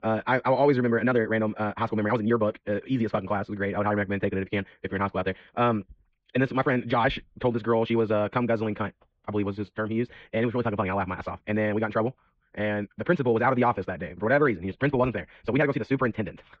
uh, uh i i will always remember another random uh high school memory i was in yearbook uh easiest fucking class it was great i would highly recommend taking it if you can if you're in high school out there um and this my friend josh told this girl she was a uh, cum guzzling cunt i believe was his term he used and it was really fucking funny i laughed my ass off and then we got in trouble and the principal was out of the office that day for whatever reason he just principal wasn't there so we had to go see the superintendent